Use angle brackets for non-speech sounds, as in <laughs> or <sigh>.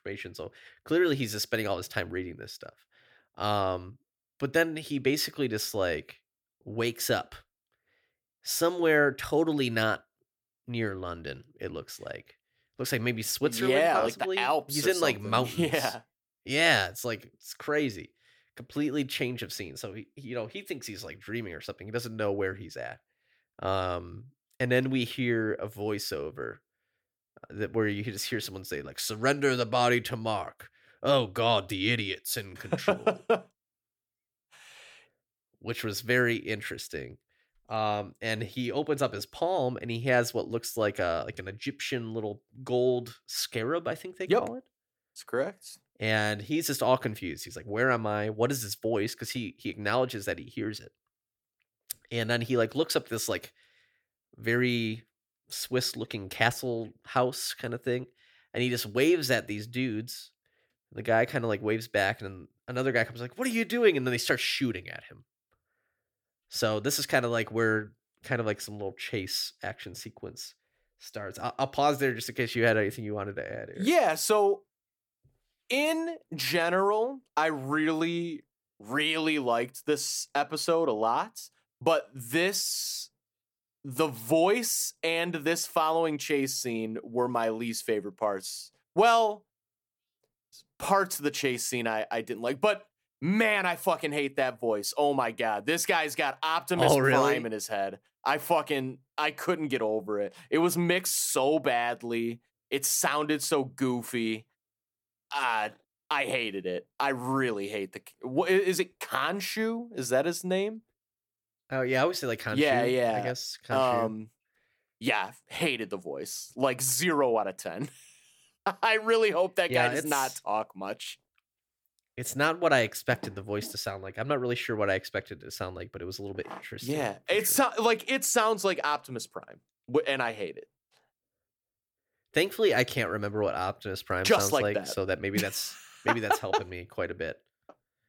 So clearly he's just spending all this time reading this stuff. Um, but then he basically just like wakes up somewhere totally not near London, it looks like. Looks like maybe Switzerland, Yeah, like the Alps. He's or in something. like mountains. Yeah. yeah, it's like it's crazy, completely change of scene. So he, you know, he thinks he's like dreaming or something. He doesn't know where he's at. Um, and then we hear a voiceover that where you just hear someone say like, "Surrender the body to Mark." Oh God, the idiot's in control, <laughs> which was very interesting. Um, and he opens up his palm, and he has what looks like a like an Egyptian little gold scarab. I think they yep. call it. That's correct. And he's just all confused. He's like, "Where am I? What is this voice?" Because he he acknowledges that he hears it. And then he like looks up this like very Swiss looking castle house kind of thing, and he just waves at these dudes. The guy kind of like waves back, and then another guy comes like, "What are you doing?" And then they start shooting at him so this is kind of like where kind of like some little chase action sequence starts i'll, I'll pause there just in case you had anything you wanted to add here. yeah so in general i really really liked this episode a lot but this the voice and this following chase scene were my least favorite parts well parts of the chase scene i, I didn't like but Man, I fucking hate that voice. Oh my god, this guy's got Optimus oh, really? Prime in his head. I fucking, I couldn't get over it. It was mixed so badly. It sounded so goofy. Uh, I hated it. I really hate the. Is it Kanshu? Is that his name? Oh yeah, I always say like Kanshu. Yeah, yeah. I guess. Khonshu. Um. Yeah, hated the voice. Like zero out of ten. <laughs> I really hope that guy yeah, does it's... not talk much. It's not what I expected the voice to sound like. I'm not really sure what I expected it to sound like, but it was a little bit interesting. Yeah, it's so, like it sounds like Optimus Prime, w- and I hate it. Thankfully, I can't remember what Optimus Prime Just sounds like, like that. so that maybe that's maybe that's helping me quite a bit.